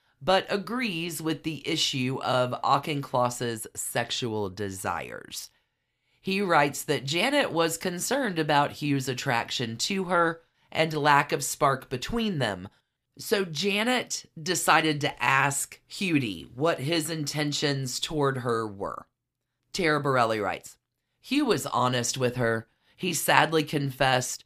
But agrees with the issue of Auchincloss's sexual desires. He writes that Janet was concerned about Hugh's attraction to her and lack of spark between them. So Janet decided to ask Hughie what his intentions toward her were. Tara Borelli writes Hugh was honest with her. He sadly confessed